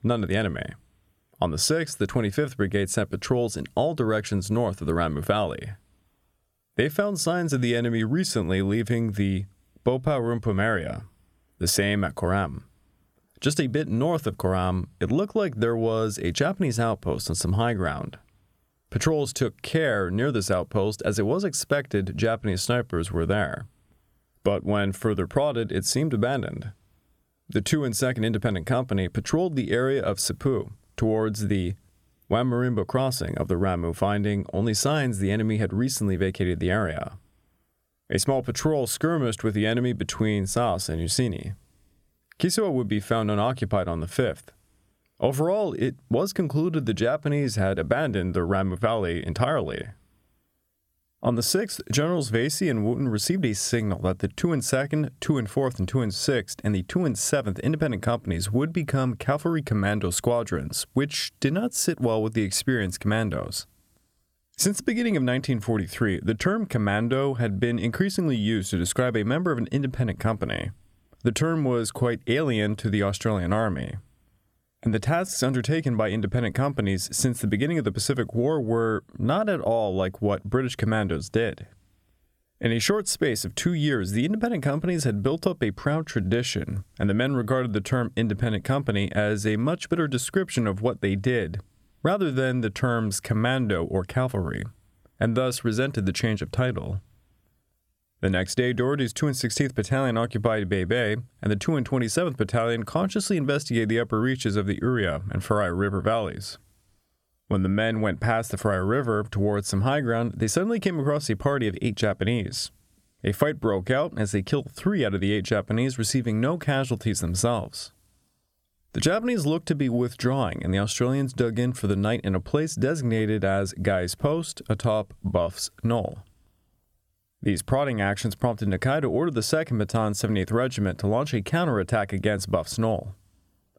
none of the enemy. On the 6th, the 25th Brigade sent patrols in all directions north of the Ramu Valley. They found signs of the enemy recently leaving the Boparumpum area, the same at Koram. Just a bit north of Koram, it looked like there was a Japanese outpost on some high ground. Patrols took care near this outpost as it was expected Japanese snipers were there. But when further prodded, it seemed abandoned. The two and second Independent Company patrolled the area of Sipu towards the Wamarimba crossing of the Ramu, finding only signs the enemy had recently vacated the area. A small patrol skirmished with the enemy between Saos and Usini. Kisawa would be found unoccupied on the 5th. Overall, it was concluded the Japanese had abandoned the Ramu Valley entirely. On the 6th, Generals Vesey and Wooten received a signal that the 2nd 2nd, 2nd 4th and 2nd 6th and the 2nd and 7th independent companies would become cavalry commando squadrons, which did not sit well with the experienced commandos. Since the beginning of 1943, the term commando had been increasingly used to describe a member of an independent company. The term was quite alien to the Australian Army, and the tasks undertaken by independent companies since the beginning of the Pacific War were not at all like what British commandos did. In a short space of two years, the independent companies had built up a proud tradition, and the men regarded the term independent company as a much better description of what they did, rather than the terms commando or cavalry, and thus resented the change of title. The next day, Doherty's 2-16th Battalion occupied Bay Bay, and the 2-27th Battalion consciously investigated the upper reaches of the Uria and Farai River valleys. When the men went past the farai River towards some high ground, they suddenly came across a party of eight Japanese. A fight broke out as they killed three out of the eight Japanese, receiving no casualties themselves. The Japanese looked to be withdrawing, and the Australians dug in for the night in a place designated as Guy's Post atop Buff's Knoll. These prodding actions prompted Nakai to order the 2nd Bataan 70th Regiment to launch a counterattack against Buff's Knoll.